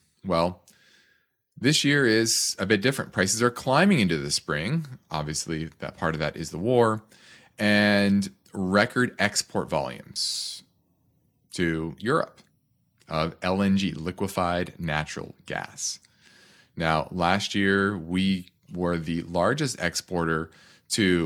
Well, this year is a bit different. Prices are climbing into the spring. Obviously, that part of that is the war and record export volumes to Europe of LNG liquefied natural gas. Now, last year we were the largest exporter to